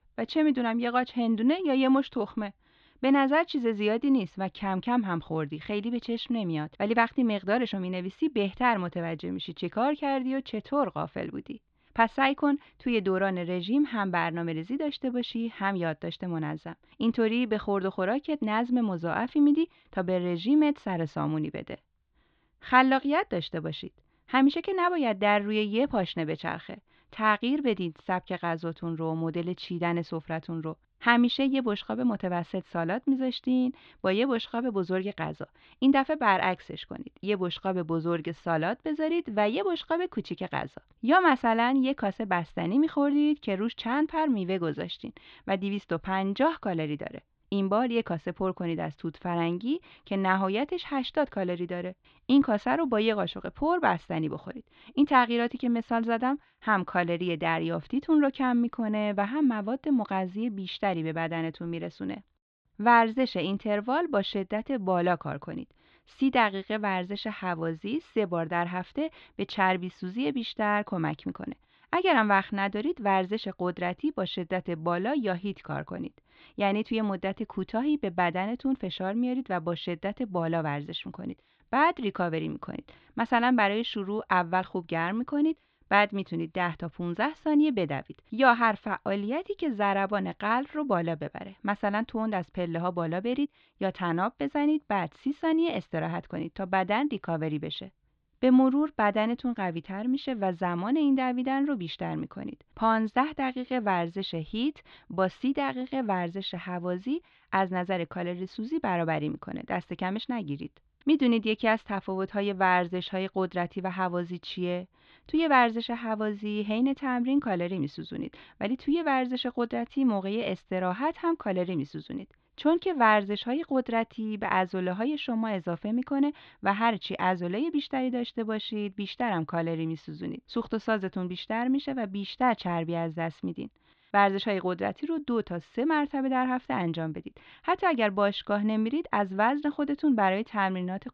و چه میدونم یه قاچ هندونه یا یه مش تخمه به نظر چیز زیادی نیست و کم کم هم خوردی خیلی به چشم نمیاد ولی وقتی مقدارش رو می نویسی بهتر متوجه میشی چه کار کردی و چطور غافل بودی پس سعی کن توی دوران رژیم هم برنامه ریزی داشته باشی هم یادداشت منظم اینطوری به خورد و خوراکت نظم مضاعفی میدی تا به رژیمت سر بده خلاقیت داشته باشید. همیشه که نباید در روی یه پاشنه بچرخه. تغییر بدید سبک غذاتون رو، مدل چیدن سفرتون رو. همیشه یه بشقاب متوسط سالات میذاشتین با یه بشقاب بزرگ غذا. این دفعه برعکسش کنید. یه بشقاب بزرگ سالات بذارید و یه بشقاب کوچیک غذا. یا مثلا یه کاسه بستنی میخوردید که روش چند پر میوه گذاشتین و 250 کالری داره. این بار یک کاسه پر کنید از توت فرنگی که نهایتش 80 کالری داره. این کاسه رو با یه قاشق پر بستنی بخورید. این تغییراتی که مثال زدم هم کالری دریافتیتون رو کم میکنه و هم مواد مغذی بیشتری به بدنتون میرسونه. ورزش اینتروال با شدت بالا کار کنید. سی دقیقه ورزش حوازی سه بار در هفته به چربی سوزی بیشتر کمک میکنه. اگرم وقت ندارید ورزش قدرتی با شدت بالا یا هیت کار کنید یعنی توی مدت کوتاهی به بدنتون فشار میارید و با شدت بالا ورزش میکنید بعد ریکاوری میکنید مثلا برای شروع اول خوب گرم میکنید بعد میتونید 10 تا 15 ثانیه بدوید یا هر فعالیتی که ضربان قلب رو بالا ببره مثلا توند از پله ها بالا برید یا تناب بزنید بعد 30 ثانیه استراحت کنید تا بدن ریکاوری بشه به مرور بدنتون قوی تر میشه و زمان این دویدن رو بیشتر میکنید. 15 دقیقه ورزش هیت با 30 دقیقه ورزش هوازی از نظر کالری سوزی برابری میکنه. دست کمش نگیرید. میدونید یکی از تفاوت های ورزش های قدرتی و هوازی چیه؟ توی ورزش هوازی حین تمرین کالری میسوزونید ولی توی ورزش قدرتی موقع استراحت هم کالری میسوزونید. چون که ورزش های قدرتی به ازوله های شما اضافه میکنه و هرچی ازوله بیشتری داشته باشید بیشتر هم کالری می سوزونید. و سازتون بیشتر میشه و بیشتر چربی از دست میدین. ورزش های قدرتی رو دو تا سه مرتبه در هفته انجام بدید. حتی اگر باشگاه نمیرید از وزن خودتون برای تمرینات